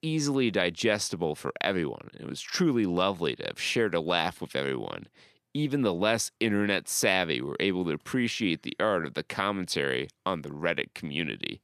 easily digestible for everyone. And it was truly lovely to have shared a laugh with everyone, even the less internet savvy were able to appreciate the art of the commentary on the Reddit community.